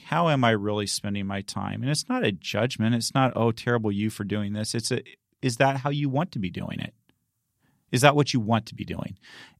How am I really spending my time? And it's not a judgment, it's not, Oh, terrible you for doing this. It's a, Is that how you want to be doing it? Is that what you want to be doing?